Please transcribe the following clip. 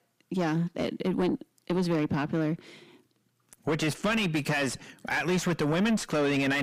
Yeah, it it went it was very popular. Which is funny because at least with the women's clothing and I